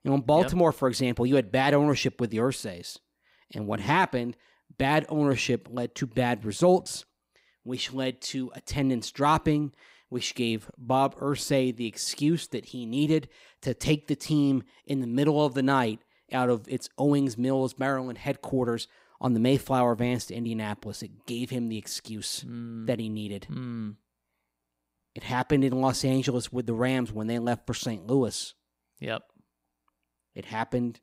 You know, in Baltimore, yep. for example, you had bad ownership with the Ursays. And what happened, bad ownership led to bad results, which led to attendance dropping, which gave Bob Ursay the excuse that he needed to take the team in the middle of the night out of its Owings Mills, Maryland headquarters on the Mayflower Vance to Indianapolis. It gave him the excuse mm. that he needed. Mm. It happened in Los Angeles with the Rams when they left for St. Louis. Yep. It happened